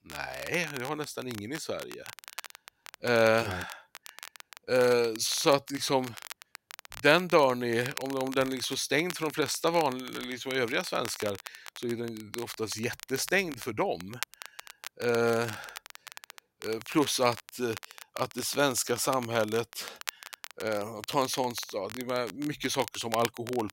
Nej, det har nästan ingen i Sverige. Eh, eh, så att liksom, den dörren ni om den är liksom stängd för de flesta vanliga, liksom övriga svenskar, så är den oftast jättestängd för dem. Eh, plus att, att det svenska samhället Ta en sån så, mycket saker som